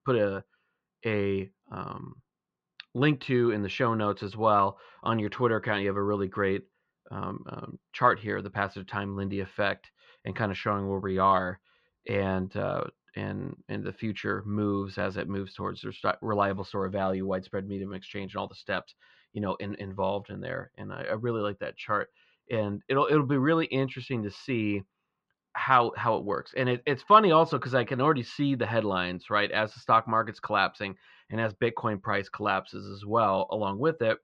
put a a um, link to in the show notes as well on your Twitter account. You have a really great um, um, chart here, the passage of time, Lindy effect, and kind of showing where we are. And, uh, and, and the future moves as it moves towards a reliable store of value, widespread medium of exchange, and all the steps, you know, in, involved in there. And I, I really like that chart and it'll, it'll be really interesting to see how, how it works. And it, it's funny also, cause I can already see the headlines, right. As the stock market's collapsing and as Bitcoin price collapses as well, along with it,